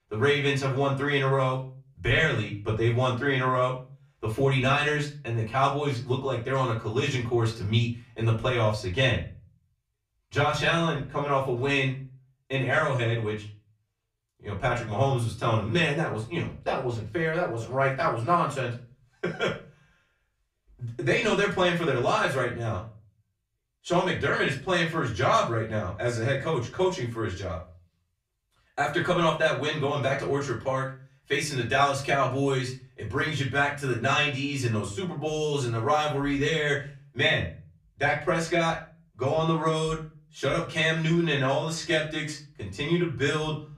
the Ravens have won three in a row, barely, but they've won three in a row the 49ers and the cowboys look like they're on a collision course to meet in the playoffs again. Josh Allen coming off a win in Arrowhead which you know Patrick Mahomes was telling him, "Man, that was, you know, that wasn't fair, that wasn't right, that was nonsense." they know they're playing for their lives right now. Sean McDermott is playing for his job right now as a head coach, coaching for his job. After coming off that win going back to Orchard Park facing the Dallas Cowboys it brings you back to the 90s and those Super Bowls and the rivalry there. Man, Dak Prescott, go on the road. Shut up, Cam Newton and all the skeptics. Continue to build